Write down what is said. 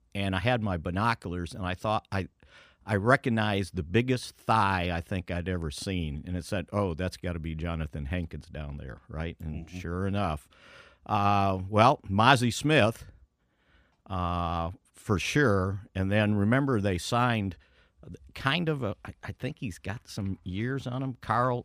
and I had my binoculars, and I thought I, I recognized the biggest thigh I think I'd ever seen, and it said, "Oh, that's got to be Jonathan Hankins down there, right?" And mm-hmm. sure enough, uh, well, Mozzie Smith uh for sure and then remember they signed kind of a I think he's got some years on him Carl